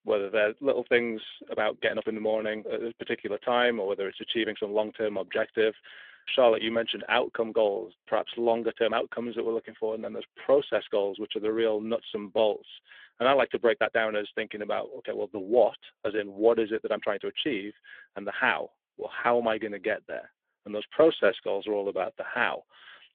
Whether they're little things about getting up in the morning at a particular time or whether it's achieving some long term objective. Charlotte, you mentioned outcome goals, perhaps longer term outcomes that we're looking for. And then there's process goals, which are the real nuts and bolts. And I like to break that down as thinking about, okay, well, the what, as in what is it that I'm trying to achieve and the how? Well, how am I going to get there? And those process goals are all about the how.